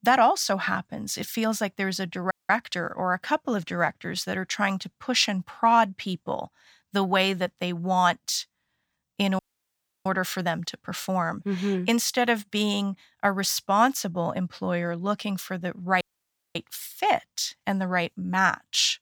that also happens. It feels like there's a director or a couple of directors that are trying to push and prod people the way that they want in order for them to perform, mm-hmm. instead of being a responsible employer looking for the right fit and the right match.